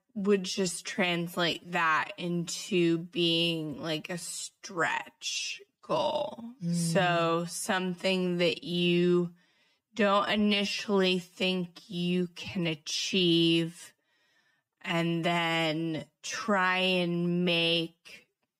would just translate that into being like a stretch goal. Mm-hmm. So something that you don't initially think you can achieve, and then try and make